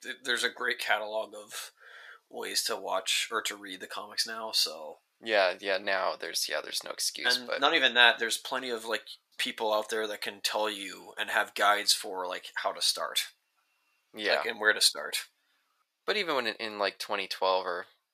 there's a great catalog of ways to watch or to read the comics now so yeah yeah now there's yeah there's no excuse and but not even that there's plenty of like people out there that can tell you and have guides for like how to start yeah like, and where to start but even when in like 2012, or